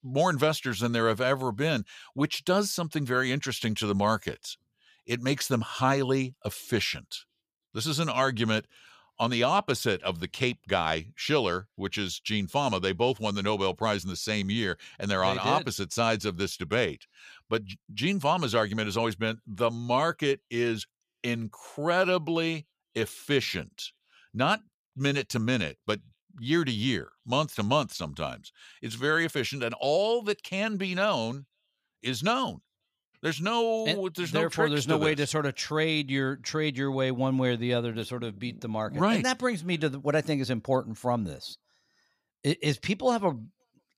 more investors than there have ever been, which does something very interesting to the markets. It makes them highly efficient. This is an argument on the opposite of the Cape guy, Schiller, which is Gene Fama. They both won the Nobel Prize in the same year, and they're on they opposite sides of this debate. But G- Gene Fama's argument has always been the market is incredibly. Efficient, not minute to minute, but year to year, month to month. Sometimes it's very efficient, and all that can be known is known. There's no, and there's therefore no there's no this. way to sort of trade your trade your way one way or the other to sort of beat the market. right And that brings me to the, what I think is important from this: it, is people have a